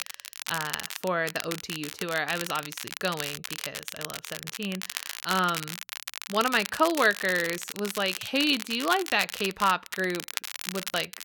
for the o t u tour, I was obviously going because I love seventeen um one of my coworkers was like, "Hey, do you like that k pop group with like?"